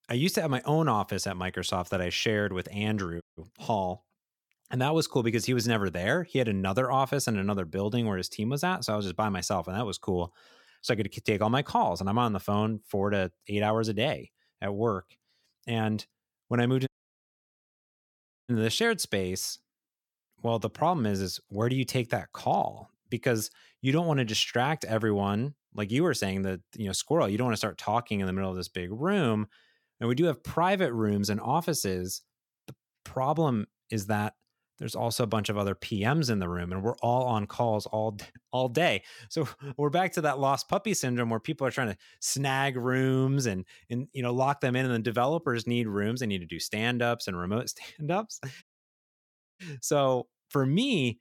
I used to have my own office at Microsoft that I shared with Andrew Hall. And that was cool because he was never there. He had another office and another building where his team was at. So I was just by myself. And that was cool. So I could k- take all my calls. And I'm on the phone four to eight hours a day at work. And when I moved into the shared space, well, the problem is is where do you take that call? Because you don't want to distract everyone. Like you were saying, that, you know squirrel. You don't want to start talking in the middle of this big room, and we do have private rooms and offices. The problem is that there's also a bunch of other PMs in the room, and we're all on calls all all day. So we're back to that lost puppy syndrome where people are trying to snag rooms and and you know lock them in, and the developers need rooms. They need to do stand ups and remote stand ups. So for me,